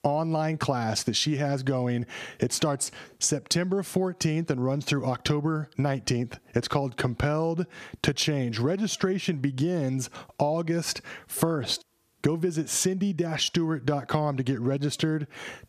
online class that she has going. It starts September 14th and runs through October 19th. It's called Compelled to Change. Registration begins August 1st. Go visit cindy stewart.com to get registered